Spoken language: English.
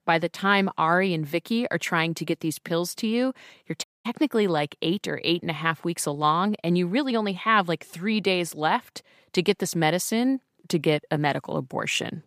By the time Ari and Vicky are trying to get these pills to you, you're technically like eight or eight and a half weeks along, and you really only have like three days left to get this medicine to get a medical abortion.